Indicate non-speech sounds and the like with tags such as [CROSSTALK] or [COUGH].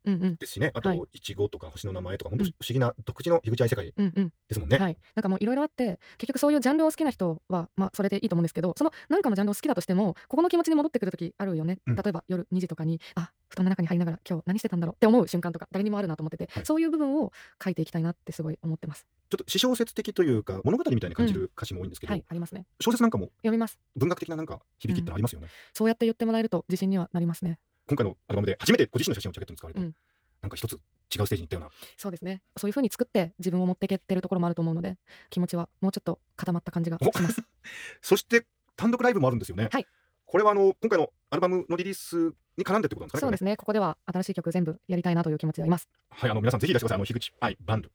ですしね、うんうん、あと「はいちご」とか「星の名前」とかほんと不思議な独自の口愛世界ですもんね、うんうんはい、なんかもういろいろあって結局そういうジャンルを好きな人はまあそれでいいと思うんですけどそのなんかのジャンルを好きだとしてもここの気持ちに戻ってくる時あるよね。うん、例えば夜2時とかにあ布団の中に入りながら今日何してたんだろうって思う瞬間とか誰にもあるなと思ってて、はい、そういう部分を書いていきたいなってすごい思ってますちょっと詩小説的というか物語みたいな感じる歌詞も多いんですけど、うんはい、ありますね小説なんかも読みます文学的ななんか響きってのありますよね、うん、そうやって言ってもらえると自信にはなりますね今回のアルバムで初めてご自身の写真をジャケットに使われて、うんなんか一つ違うステージに行ったようなそうですねそういうふうに作って自分を持っていけってるところもあると思うので気持ちはもうちょっと固まった感じがします [LAUGHS] そして単独ライブもあるんですよねはいこれはあの今回のアルバムのリリースに絡んでってことなんですかねそうですね,こ,ねここでは新しい曲全部やりたいなという気持ちでありますはい、あの皆さんぜひいらしてください「樋口愛バンド